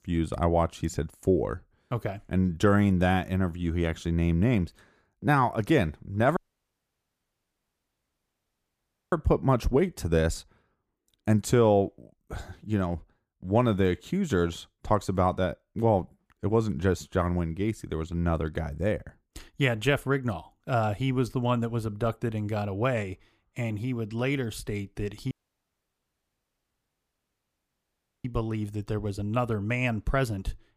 I watched, he said four. Okay. And during that interview, he actually named names. Now, again, never put much weight to this until, you know, one of the accusers talks about that. Well, it wasn't just John Wayne Gacy; there was another guy there. Yeah, Jeff Rignall. Uh, he was the one that was abducted and got away, and he would later state that he believed that there was another man present.